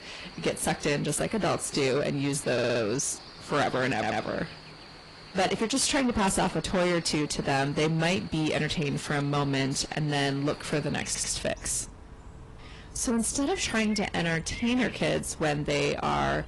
get sucked in just like adults do and use those forever and ever. But if you're just trying to pass off a toy or two to them, they might be entertained for a moment and then look for the next fix. So instead of trying to entertain our kids when they are